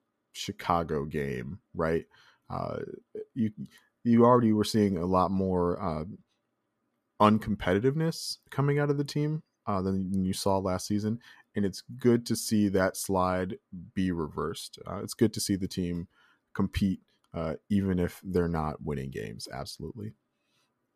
Chicago game, right? Uh, you you already were seeing a lot more uh, uncompetitiveness coming out of the team uh, than you saw last season, and it's good to see that slide be reversed. Uh, it's good to see the team compete, uh, even if they're not winning games. Absolutely.